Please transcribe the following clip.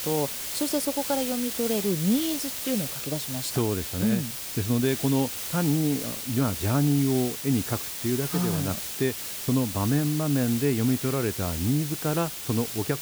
とそしてそこから読み取れるニーズっていうのを書き出しました。そうでしたね。うんでですのでこの単にジャーニーを絵に描くっていうだけではなくてその場面場面で読み取られたニーズからそのお客